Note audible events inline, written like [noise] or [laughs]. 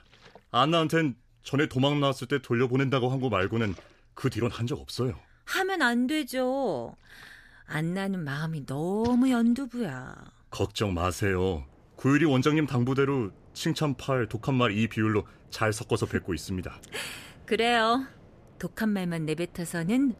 안나한텐 전에 도망 나왔을 때 돌려보낸다고 한거 말고는 그 뒤로는 한적 없어요. 하면 안 되죠. 안나는 마음이 너무 연두부야. 걱정 마세요. 구유리 원장님 당부대로... 칭찬팔, 독한말 이 비율로 잘 섞어서 뱉고 있습니다. [laughs] 그래요. 독한말만 내뱉어서는